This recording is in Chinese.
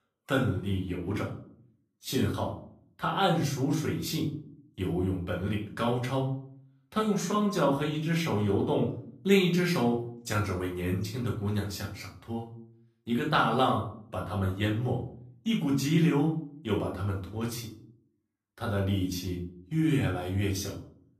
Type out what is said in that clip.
奋力游着，幸好他谙熟水性，游泳本领高超。他用双脚和一只手游动，另一只手。将这位年轻的姑娘向上托，一个大浪把他们淹没，一股急流又把他们托起。他的力气越来越小，